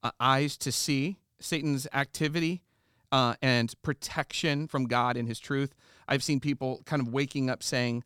uh, eyes to see. Satan's activity uh, and protection from God and His truth. I've seen people kind of waking up, saying,